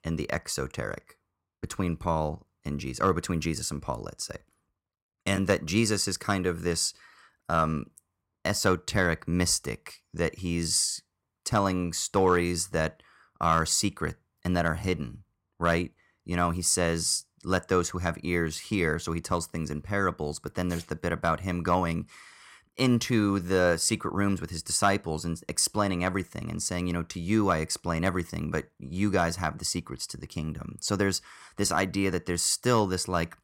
and the exoteric between Paul and Jesus, or between Jesus and Paul, let's say. And that Jesus is kind of this um, esoteric mystic, that he's telling stories that are secret and that are hidden, right? You know, he says, Let those who have ears hear. So he tells things in parables, but then there's the bit about him going, into the secret rooms with his disciples and explaining everything and saying you know to you i explain everything but you guys have the secrets to the kingdom so there's this idea that there's still this like